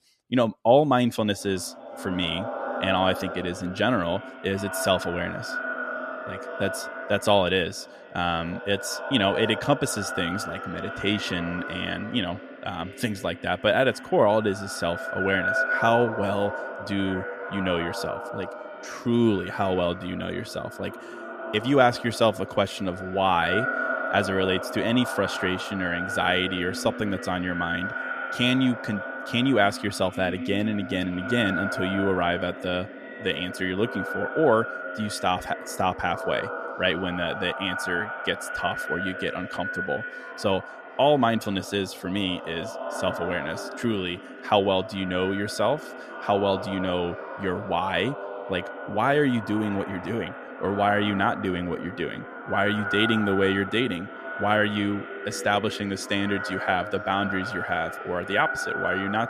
you know, all mindfulness is for me, and all I think it is in general is it's self awareness. Like that's that's all it is. Um, it's you know, it encompasses things like meditation and you know um, things like that. But at its core, all it is is self awareness. How well do you know yourself? Like truly, how well do you know yourself? Like if you ask yourself a question of why as it relates to any frustration or anxiety or something that's on your mind can you can, can you ask yourself that again and again and again until you arrive at the the answer you're looking for or do you stop, stop halfway right when the, the answer gets tough or you get uncomfortable so all mindfulness is for me is self-awareness truly how well do you know yourself how well do you know your why like why are you doing what you're doing or why are you not doing what you're doing why are you dating the way you're dating? Why are you establishing the standards you have, the boundaries you have, or the opposite? Why are you not